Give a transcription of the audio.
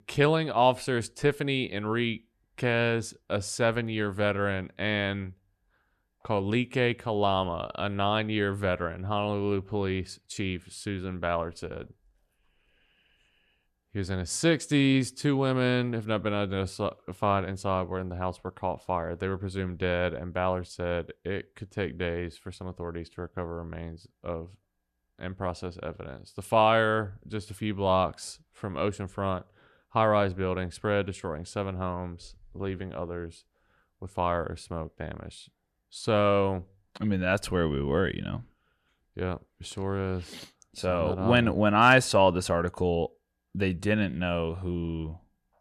killing officers Tiffany Enriquez, a seven year veteran, and called Lique kalama, a nine-year veteran, honolulu police chief susan ballard said. he was in his 60s. two women, have not been identified, inside where in the house were caught fire. they were presumed dead. and ballard said, it could take days for some authorities to recover remains of and process evidence. the fire, just a few blocks from ocean front, high-rise building spread, destroying seven homes, leaving others with fire or smoke damage. So, I mean that's where we were, you know. Yeah, sure is. So, so, when when I saw this article, they didn't know who